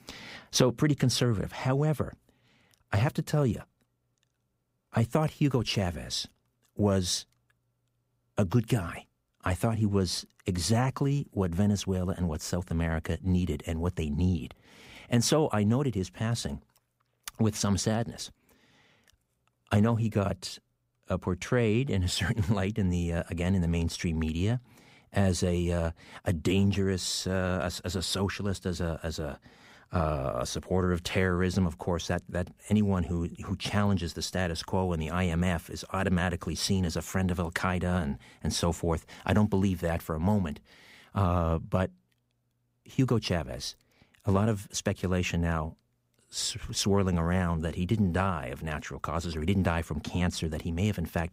So, pretty conservative. However, I have to tell you, I thought Hugo Chavez was a good guy. I thought he was exactly what Venezuela and what South America needed and what they need, and so I noted his passing with some sadness. I know he got uh, portrayed in a certain light in the uh, again in the mainstream media as a, uh, a dangerous uh, as, as a socialist as a as a. Uh, a supporter of terrorism, of course, that, that anyone who, who challenges the status quo in the IMF is automatically seen as a friend of Al Qaeda and, and so forth. I don't believe that for a moment. Uh, but Hugo Chavez, a lot of speculation now sw- swirling around that he didn't die of natural causes or he didn't die from cancer, that he may have in